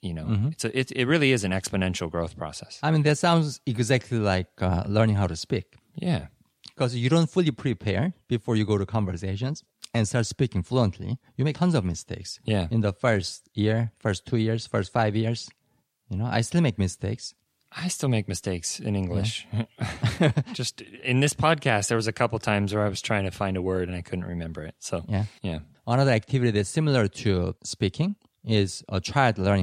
you know mm-hmm. it's a, it, it really is an exponential growth process. I mean, that sounds exactly like uh, learning how to speak. Yeah, because you don't fully prepare before you go to conversations and start speaking fluently. You make tons of mistakes. Yeah, in the first year, first two years, first five years, you know, I still make mistakes i still make mistakes in english yeah. just in this podcast there was a couple times where i was trying to find a word and i couldn't remember it so yeah, yeah. another activity that's similar to speaking is a child